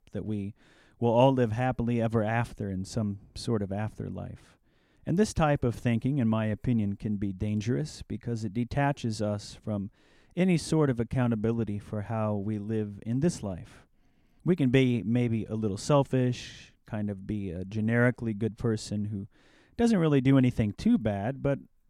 that we will all live happily ever after in some sort of afterlife. And this type of thinking, in my opinion, can be dangerous because it detaches us from any sort of accountability for how we live in this life. We can be maybe a little selfish, kind of be a generically good person who doesn't really do anything too bad, but